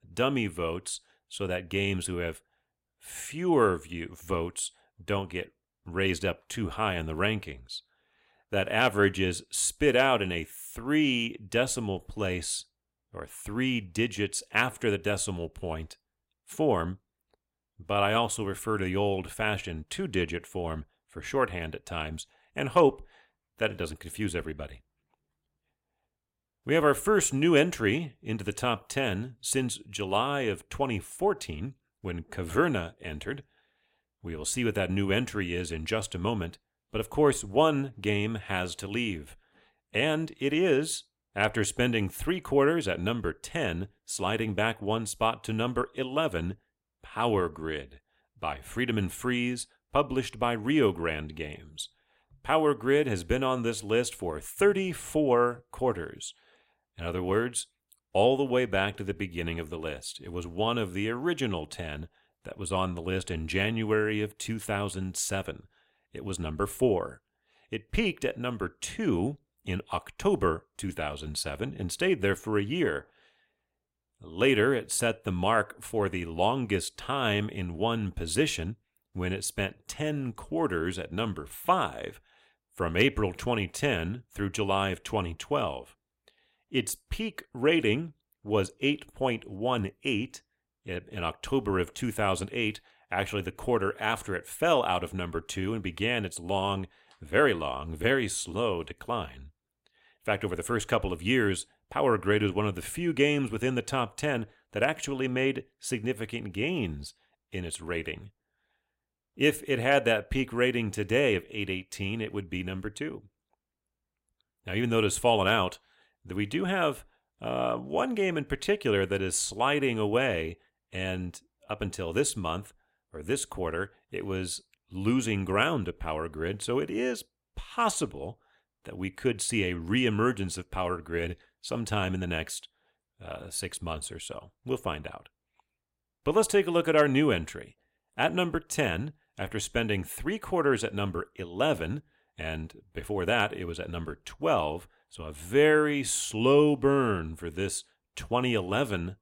dummy votes so that games who have fewer view votes don't get raised up too high in the rankings. That average is spit out in a three decimal place or three digits after the decimal point form, but I also refer to the old fashioned two digit form for shorthand at times and hope that it doesn't confuse everybody. We have our first new entry into the top 10 since July of 2014 when Caverna entered. We will see what that new entry is in just a moment, but of course one game has to leave. And it is, after spending three quarters at number 10, sliding back one spot to number 11, Power Grid by Freedom and Freeze, published by Rio Grande Games. Power Grid has been on this list for 34 quarters. In other words, all the way back to the beginning of the list. It was one of the original 10 that was on the list in January of 2007. It was number four. It peaked at number two in October 2007 and stayed there for a year. Later, it set the mark for the longest time in one position when it spent 10 quarters at number five from April 2010 through July of 2012. Its peak rating was 8.18 in October of 2008, actually, the quarter after it fell out of number two and began its long, very long, very slow decline. In fact, over the first couple of years, Power Grade was one of the few games within the top 10 that actually made significant gains in its rating. If it had that peak rating today of 818, it would be number two. Now, even though it has fallen out, that we do have uh, one game in particular that is sliding away, and up until this month or this quarter, it was losing ground to Power Grid. So it is possible that we could see a reemergence of Power Grid sometime in the next uh, six months or so. We'll find out. But let's take a look at our new entry. At number 10, after spending three quarters at number 11, and before that, it was at number 12. So, a very slow burn for this 2011